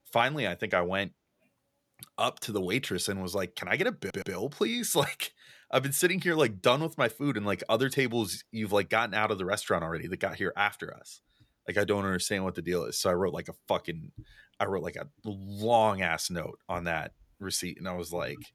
finally I think I went up to the waitress and was like, "Can I get a bill, please?" Like I've been sitting here like done with my food and like other tables you've like gotten out of the restaurant already that got here after us. Like I don't understand what the deal is. So I wrote like a fucking I wrote like a long ass note on that receipt. And I was like,